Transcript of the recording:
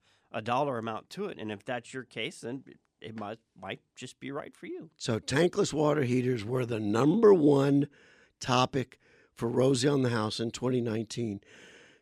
a dollar amount to it. And if that's your case, then it might, might just be right for you. So, tankless water heaters were the number one topic for Rosie on the House in